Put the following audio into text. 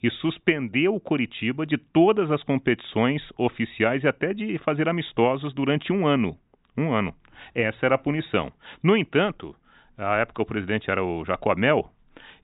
e suspendeu o Curitiba de todas as competições oficiais e até de fazer amistosos durante um ano. Um ano. Essa era a punição. No entanto, na época o presidente era o Jacó Amel.